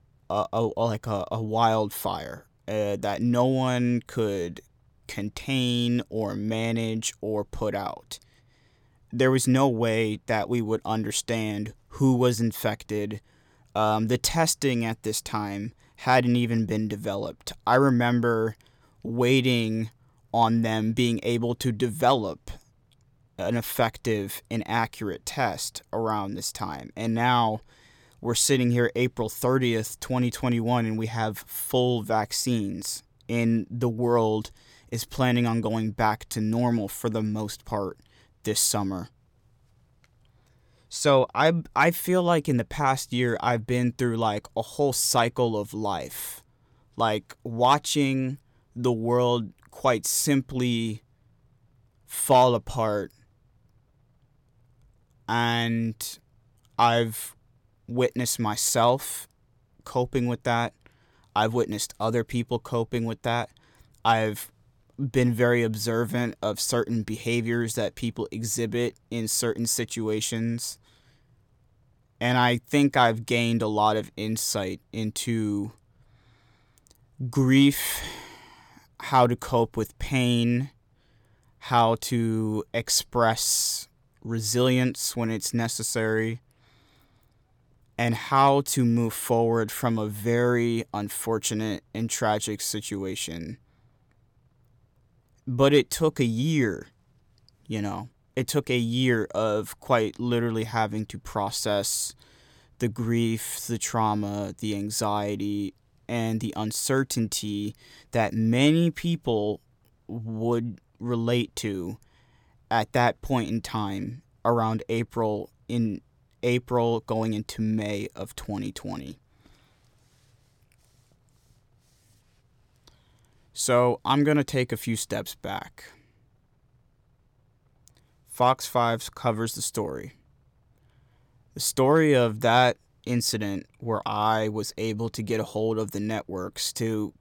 a, a, like a, a wildfire. Uh, that no one could contain or manage or put out. There was no way that we would understand who was infected. Um, the testing at this time hadn't even been developed. I remember waiting on them being able to develop an effective and accurate test around this time. And now. We're sitting here April 30th, 2021 and we have full vaccines and the world is planning on going back to normal for the most part this summer. So I I feel like in the past year I've been through like a whole cycle of life like watching the world quite simply fall apart and I've Witnessed myself coping with that. I've witnessed other people coping with that. I've been very observant of certain behaviors that people exhibit in certain situations. And I think I've gained a lot of insight into grief, how to cope with pain, how to express resilience when it's necessary and how to move forward from a very unfortunate and tragic situation but it took a year you know it took a year of quite literally having to process the grief the trauma the anxiety and the uncertainty that many people would relate to at that point in time around april in April going into May of 2020. So I'm going to take a few steps back. Fox 5 covers the story. The story of that incident where I was able to get a hold of the networks to